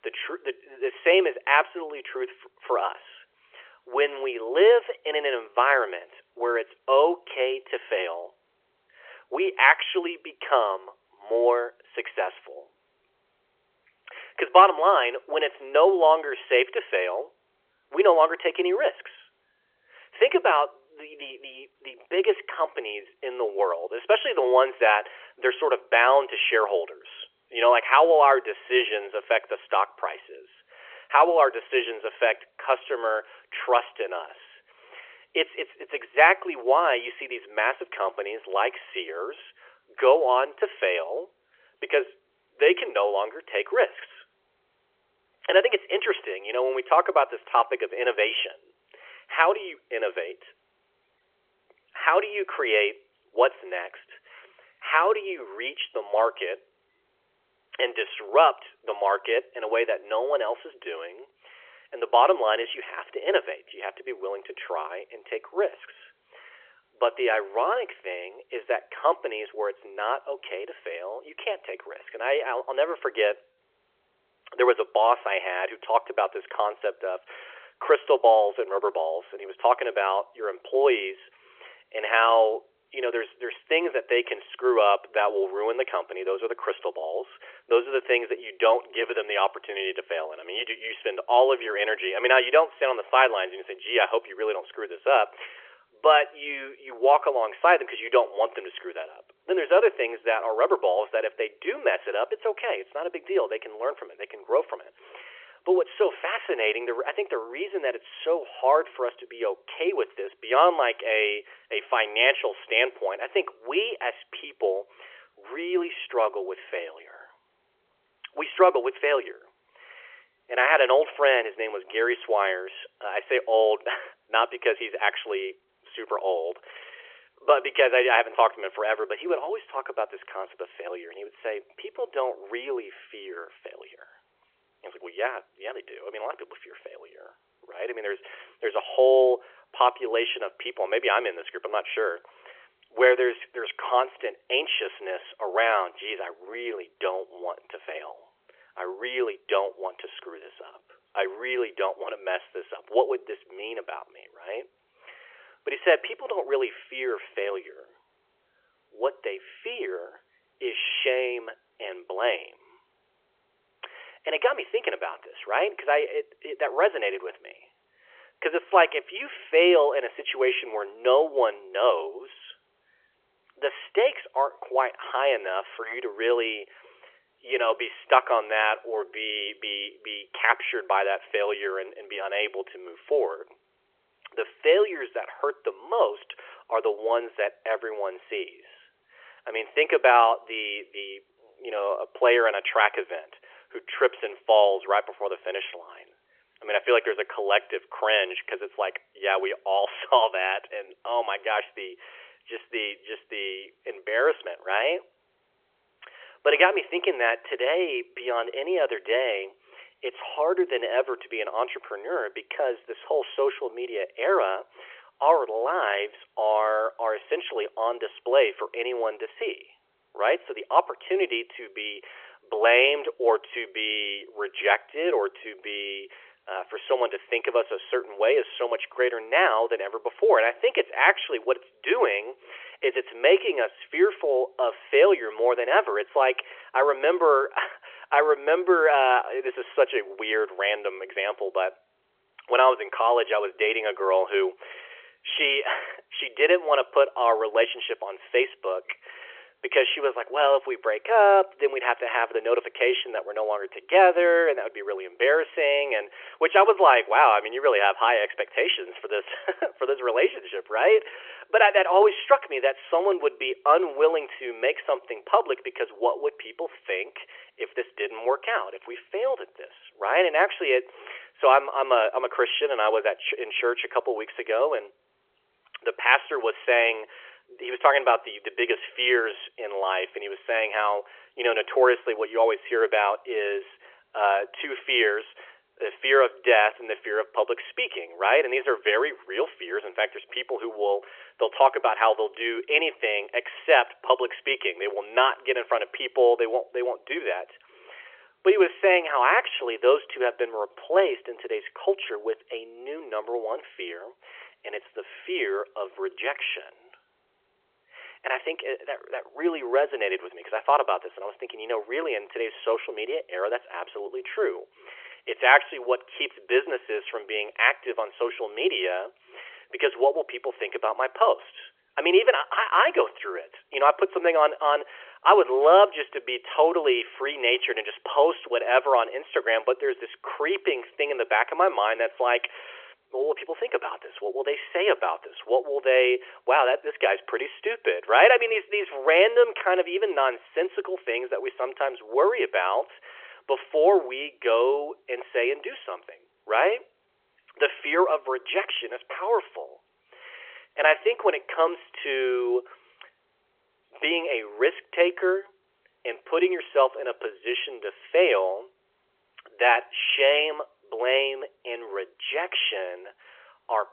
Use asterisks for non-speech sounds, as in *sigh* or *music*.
the true the, the same is absolutely true for, for us when we live in an environment where it's okay to fail, we actually become more successful. Because bottom line, when it's no longer safe to fail, we no longer take any risks. Think about the, the the the biggest companies in the world, especially the ones that they're sort of bound to shareholders. You know, like how will our decisions affect the stock prices? How will our decisions affect customer trust in us? It's, it's, it's exactly why you see these massive companies like Sears go on to fail because they can no longer take risks. And I think it's interesting, you know, when we talk about this topic of innovation, how do you innovate? How do you create what's next? How do you reach the market? And disrupt the market in a way that no one else is doing. And the bottom line is, you have to innovate. You have to be willing to try and take risks. But the ironic thing is that companies where it's not okay to fail, you can't take risks. And I, I'll, I'll never forget there was a boss I had who talked about this concept of crystal balls and rubber balls. And he was talking about your employees and how. You know, there's there's things that they can screw up that will ruin the company. Those are the crystal balls. Those are the things that you don't give them the opportunity to fail in. I mean, you do, you spend all of your energy. I mean, now you don't sit on the sidelines and you say, gee, I hope you really don't screw this up. But you you walk alongside them because you don't want them to screw that up. Then there's other things that are rubber balls that if they do mess it up, it's okay. It's not a big deal. They can learn from it, they can grow from it but what's so fascinating, i think the reason that it's so hard for us to be okay with this beyond like a, a financial standpoint, i think we as people really struggle with failure. we struggle with failure. and i had an old friend, his name was gary swires. i say old, not because he's actually super old, but because i haven't talked to him in forever, but he would always talk about this concept of failure. and he would say, people don't really fear failure. He's like, well, yeah, yeah, they do. I mean, a lot of people fear failure, right? I mean, there's there's a whole population of people, maybe I'm in this group, I'm not sure, where there's there's constant anxiousness around, geez, I really don't want to fail. I really don't want to screw this up. I really don't want to mess this up. What would this mean about me, right? But he said, people don't really fear failure. What they fear is shame and blame. And it got me thinking about this, right? Because I it, it, that resonated with me. Because it's like if you fail in a situation where no one knows, the stakes aren't quite high enough for you to really, you know, be stuck on that or be be be captured by that failure and, and be unable to move forward. The failures that hurt the most are the ones that everyone sees. I mean, think about the the you know a player in a track event who trips and falls right before the finish line i mean i feel like there's a collective cringe cuz it's like yeah we all saw that and oh my gosh the just the just the embarrassment right but it got me thinking that today beyond any other day it's harder than ever to be an entrepreneur because this whole social media era our lives are are essentially on display for anyone to see Right So the opportunity to be blamed or to be rejected or to be uh, for someone to think of us a certain way is so much greater now than ever before. and I think it's actually what it's doing is it's making us fearful of failure more than ever. It's like I remember I remember uh, this is such a weird random example, but when I was in college, I was dating a girl who she she didn't want to put our relationship on Facebook. Because she was like, "Well, if we break up, then we'd have to have the notification that we're no longer together, and that would be really embarrassing." And which I was like, "Wow, I mean, you really have high expectations for this *laughs* for this relationship, right?" But I, that always struck me that someone would be unwilling to make something public because what would people think if this didn't work out? If we failed at this, right? And actually, it. So I'm I'm a I'm a Christian, and I was at in church a couple of weeks ago, and. The pastor was saying, he was talking about the the biggest fears in life, and he was saying how you know notoriously what you always hear about is uh, two fears: the fear of death and the fear of public speaking, right? And these are very real fears. In fact, there's people who will they'll talk about how they'll do anything except public speaking. They will not get in front of people. They won't they won't do that. But he was saying how actually those two have been replaced in today's culture with a new number one fear, and it's the fear of rejection. And I think that, that really resonated with me because I thought about this and I was thinking, you know, really in today's social media era, that's absolutely true. It's actually what keeps businesses from being active on social media because what will people think about my post? I mean, even I, I go through it. You know, I put something on. On, I would love just to be totally free natured and just post whatever on Instagram. But there's this creeping thing in the back of my mind that's like, "What will people think about this? What will they say about this? What will they? Wow, that this guy's pretty stupid, right? I mean, these these random kind of even nonsensical things that we sometimes worry about before we go and say and do something, right? The fear of rejection is powerful. And I think when it comes to being a risk taker and putting yourself in a position to fail, that shame, blame, and rejection are